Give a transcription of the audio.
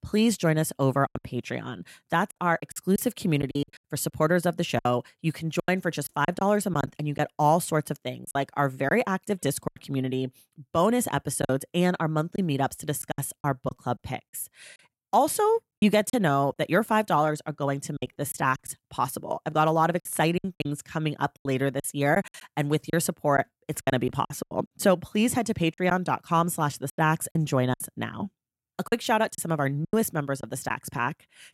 please join us over on Patreon. That's our exclusive community for supporters of the show. You can join for just $5 a month and you get all sorts of things like our very active Discord community, bonus episodes, and our monthly meetups to discuss our book club picks. Also, you get to know that your five dollars are going to make the stacks possible. I've got a lot of exciting things coming up later this year, and with your support, it's going to be possible. So please head to patreon.com/slash-the-stacks and join us now. A quick shout out to some of our newest members of the Stacks Pack: